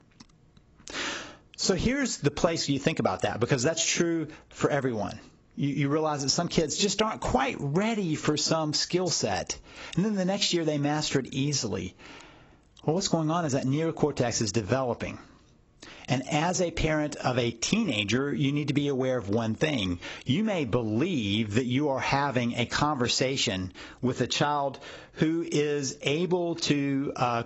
So, here's the place you think about that because that's true for everyone. You, you realize that some kids just aren't quite ready for some skill set. And then the next year they master it easily. Well, what's going on is that neocortex is developing. And as a parent of a teenager, you need to be aware of one thing. You may believe that you are having a conversation with a child who is able to uh,